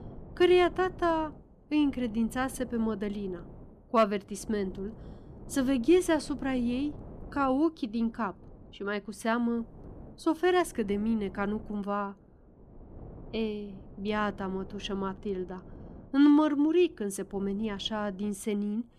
căreia tata îi încredințase pe Mădălina, cu avertismentul, să vegheze asupra ei ca ochii din cap și mai cu seamă să oferească de mine ca nu cumva... E, biata mătușă Matilda!" în mărmuri, când se pomeni așa din senin